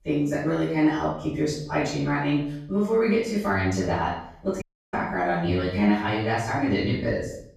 things that really kind of help keep your supply chain running but before we get too far into that let's get background on you and kind of how you got started at newvis.